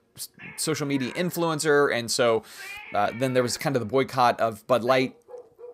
social media influencer. And so. Uh, then there was kind of the boycott of Bud Light,